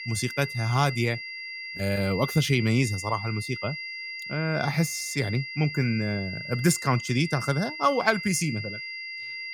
موسيقتها هاديه واكثر شيء يميزها صراحه الموسيقى احس يعني ممكن بديسكاونت كذي تاخذها او على البي سي مثلا